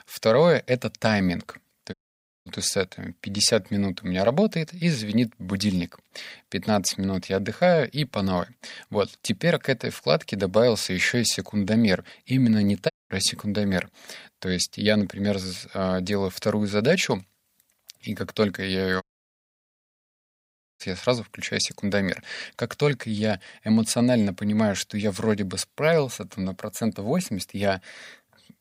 Второе — это тайминг. То работаю с этой. 50 минут у меня работает, и звенит будильник. 15 минут я отдыхаю, и по новой. Вот, теперь к этой вкладке добавился еще и секундомер. Именно не таймер, а секундомер. То есть я, например, делаю вторую задачу, и как только я ее заниматься, я сразу включаю секундомер. Как только я эмоционально понимаю, что я вроде бы справился, то на процентов 80 я